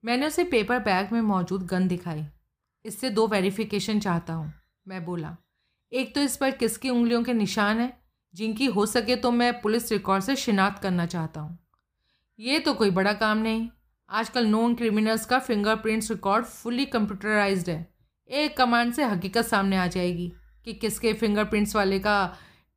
मैंने उसे paper bag में मौजूद गन दिखाई इससे दो वेरिफिकेशन चाहता हूँ मैं बोला एक तो इस पर किसकी उंगलियों के निशान हैं जिनकी हो सके तो मैं पुलिस रिकॉर्ड से शिनाख्त करना चाहता हूँ ये तो कोई बड़ा काम नहीं आजकल कल नोन क्रिमिनल्स का फिंगरप्रिंट्स रिकॉर्ड फुली कंप्यूटराइज्ड है एक कमांड से हकीकत सामने आ जाएगी कि, कि किसके फिंगरप्रिंट्स वाले का